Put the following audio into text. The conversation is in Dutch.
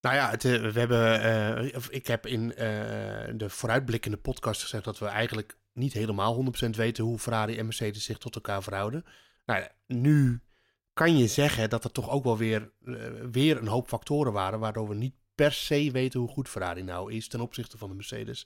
Nou ja, het, we hebben, uh, ik heb in uh, de vooruitblikkende podcast gezegd dat we eigenlijk niet helemaal 100% weten hoe Ferrari en Mercedes zich tot elkaar verhouden. Nou ja, nu kan je zeggen dat er toch ook wel weer, weer een hoop factoren waren... waardoor we niet per se weten hoe goed Ferrari nou is... ten opzichte van de Mercedes.